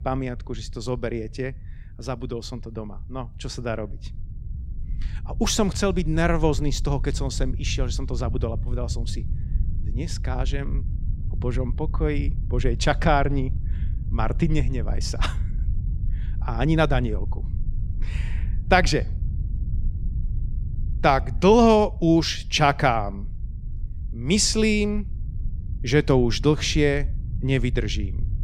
pamiatku, že si to zoberiete a zabudol som to doma. No, čo sa dá robiť? A už som chcel byť nervózny z toho, keď som sem išiel, že som to zabudol a povedal som si: "Dnes kážem o Božom pokoji, Božej čakárni, Martin, nehnevaj sa." A ani na Danielku. Takže tak dlho už čakám. Myslím, že to už dlhšie nevydržím.